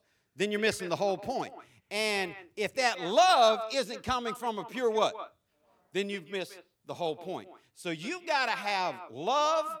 then you're missing the whole point and if that love isn't coming from a pure what then you've missed the whole point so you've got to have love